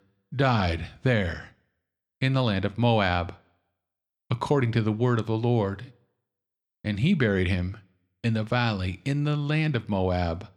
died there. In the land of Moab, according to the word of the Lord. And he buried him in the valley in the land of Moab,